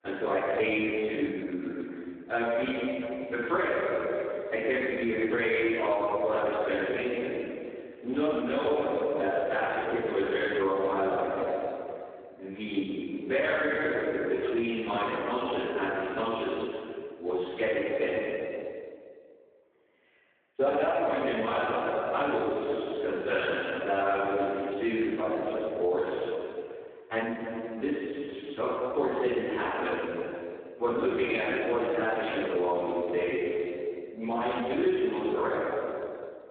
And so I came to uh, be f- afraid. I came to be afraid of what I was turning into, not knowing that at that particular juncture of my life, the barrier between my unconscious and the conscious was getting thin. So, at that point in my life, I was concerned that I would be consumed by this red force. And this, of course, didn't happen. But looking at what is happening in the world these days, my intuition was correct.